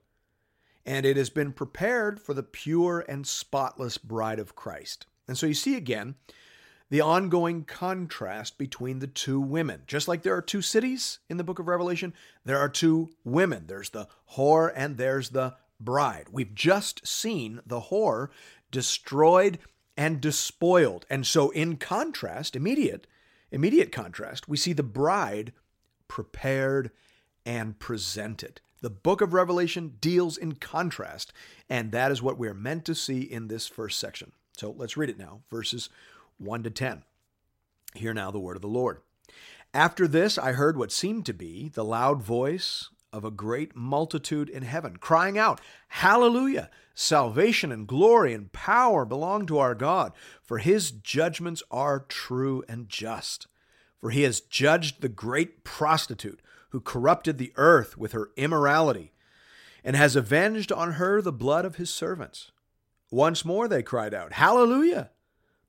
and it has been prepared for the pure and spotless bride of Christ. And so you see again the ongoing contrast between the two women. Just like there are two cities in the book of Revelation, there are two women there's the whore and there's the bride. We've just seen the whore destroyed and despoiled and so in contrast immediate immediate contrast we see the bride prepared and presented the book of revelation deals in contrast and that is what we are meant to see in this first section so let's read it now verses one to ten hear now the word of the lord after this i heard what seemed to be the loud voice of a great multitude in heaven, crying out, Hallelujah! Salvation and glory and power belong to our God, for his judgments are true and just. For he has judged the great prostitute who corrupted the earth with her immorality, and has avenged on her the blood of his servants. Once more they cried out, Hallelujah!